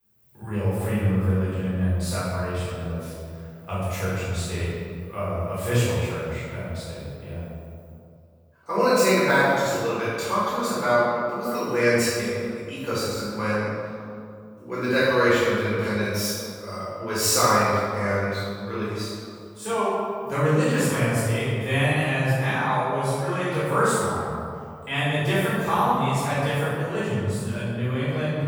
real freedom of religion and separation of, of church and state uh, official church and state yeah i want to take it back just a little bit talk to us about what was the landscape and the ecosystem when when the declaration of independence uh, was signed and released so the religious landscape then as now was really a diverse one and the different colonies had different religions. New England